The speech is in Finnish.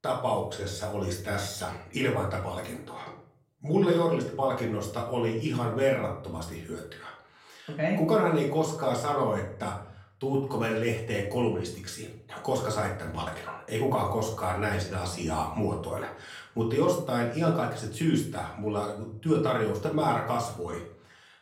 tapauksessa olisi tässä ilman tätä palkintoa. Mulle journalisti palkinnosta oli ihan verrattomasti hyötyä. Okay. Kukaan ei koskaan sano, että Tuutko meidän lehteen kolumnistiksi, koska sait tämän palkinnon? Ei kukaan koskaan näin sitä asiaa muotoille. Mutta jostain iankaikkiset syystä mulla työtarjousten määrä kasvoi